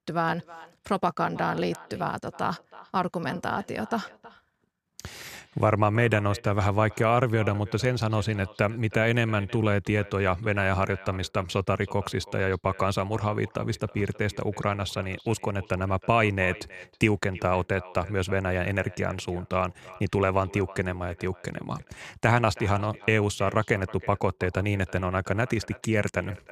propagandaan liittyvää tota, argumentaatiota? varmaan meidän on sitä vähän vaikea arvioida, mutta sen sanoisin, että mitä enemmän tulee tietoja Venäjän harjoittamista sotarikoksista ja jopa kansanmurhaan viittaavista piirteistä Ukrainassa, niin uskon, että nämä paineet tiukentaa otetta myös Venäjän energian suuntaan, niin tulee vaan tiukkenemaan ja tiukkenemaan. Tähän astihan on EU:ssa on rakennettu pakotteita niin, että ne on aika nätisti kiertänyt